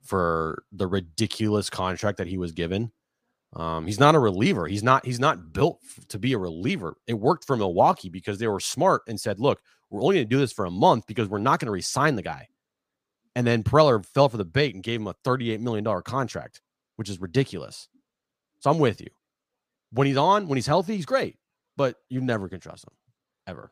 for the ridiculous contract that he was given um he's not a reliever he's not he's not built f- to be a reliever it worked for milwaukee because they were smart and said look we're only going to do this for a month because we're not going to re-sign the guy and then preller fell for the bait and gave him a $38 million contract which is ridiculous so i'm with you when he's on when he's healthy he's great but you never can trust him ever